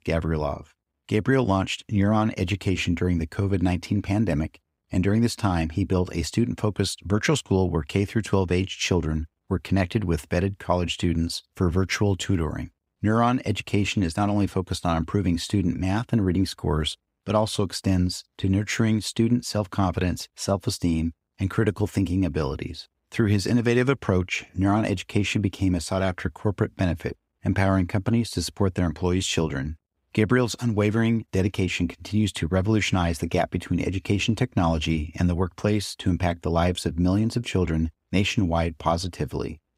Gavrilov. Gabriel launched Neuron Education during the COVID-19 pandemic, and during this time he built a student-focused virtual school where K-through-12 age children were connected with vetted college students for virtual tutoring. Neuron Education is not only focused on improving student math and reading scores, but also extends to nurturing student self-confidence, self-esteem, and critical thinking abilities. Through his innovative approach, neuron education became a sought after corporate benefit, empowering companies to support their employees' children. Gabriel's unwavering dedication continues to revolutionize the gap between education technology and the workplace to impact the lives of millions of children nationwide positively.